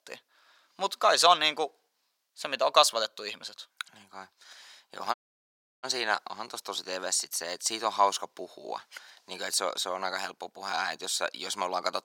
Mutta kai se on niin kuin se, mitä on kasvatettu ihmiset. Niin kai. Joo, siinä on tosiaan se se, että siitä on hauska puhua. Niin kai, se, on, se on aika helppo puhua. Jos, jos me ollaan